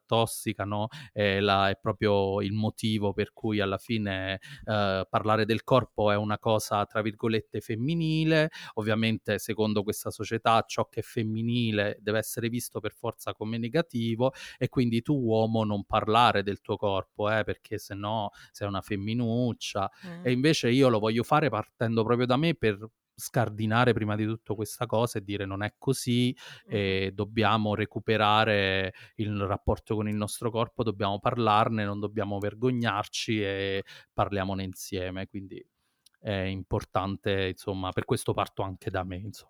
tossica no, è, la, è proprio il motivo per cui alla fine eh, parlare del corpo è una cosa tra virgolette femminile, ovviamente, secondo questa società, ciò che è femminile deve essere visto per forza come negativo. E quindi tu, uomo, non parlare del tuo corpo eh, perché sennò sei una femminuccia. Mm. E invece io lo voglio fare partendo proprio da me per scardinare prima di tutto questa cosa e dire: non è così, mm. e dobbiamo recuperare il rapporto con il nostro corpo. Dobbiamo parlarne, non dobbiamo vergognarci e parliamone insieme. Quindi è importante, insomma, per questo parto anche da me.